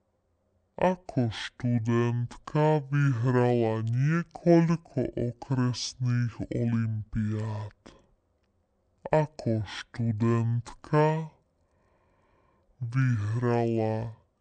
Ako študentka vyhrala niekoľko okresných olimpiád. Ako študentka vyhrala